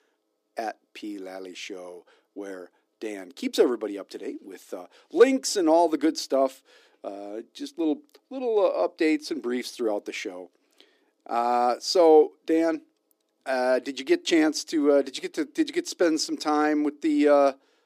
at P. lally show where Dan keeps everybody up to date with uh, links and all the good stuff. Uh, just little little uh, updates and briefs throughout the show. Uh, so, Dan, uh, did you get chance to? Uh, did you get to? Did you get spend some time with the uh,